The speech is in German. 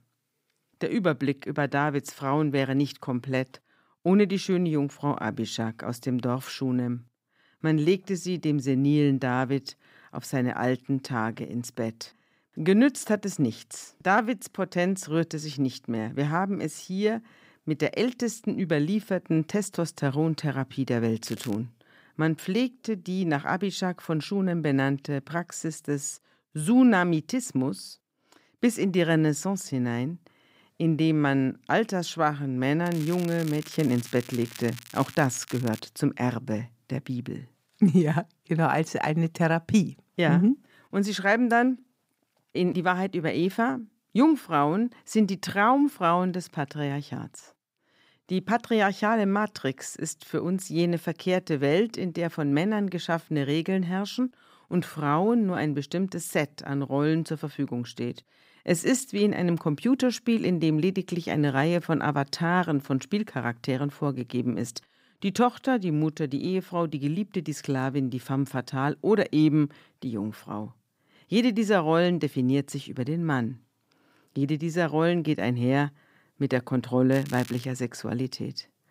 Der Überblick über Davids Frauen wäre nicht komplett ohne die schöne Jungfrau Abishak aus dem Dorf Shunem. Man legte sie dem senilen David auf seine alten Tage ins Bett. Genützt hat es nichts. Davids Potenz rührte sich nicht mehr. Wir haben es hier mit der ältesten überlieferten Testosterontherapie der Welt zu tun. Man pflegte die nach Abishak von Shunem benannte Praxis des. Sunamitismus bis in die Renaissance hinein, indem man altersschwachen Männern junge Mädchen ins Bett legte. Auch das gehört zum Erbe der Bibel. Ja, genau, als eine Therapie. Ja. Mhm. Und sie schreiben dann in Die Wahrheit über Eva, Jungfrauen sind die Traumfrauen des Patriarchats. Die patriarchale Matrix ist für uns jene verkehrte Welt, in der von Männern geschaffene Regeln herrschen. Und Frauen nur ein bestimmtes Set an Rollen zur Verfügung steht. Es ist wie in einem Computerspiel, in dem lediglich eine Reihe von Avataren von Spielcharakteren vorgegeben ist: die Tochter, die Mutter, die Ehefrau, die Geliebte, die Sklavin, die Femme fatale oder eben die Jungfrau. Jede dieser Rollen definiert sich über den Mann. Jede dieser Rollen geht einher mit der Kontrolle weiblicher Sexualität.